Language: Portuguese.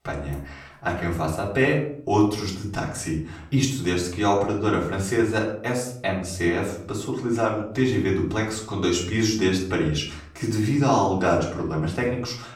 A quem o faça a pé outros de táxi. Isto desde que a operadora francesa SNCF passou a utilizar o TGV duplex com dois pisos desde Paris, que devido a alegados problemas técnicos,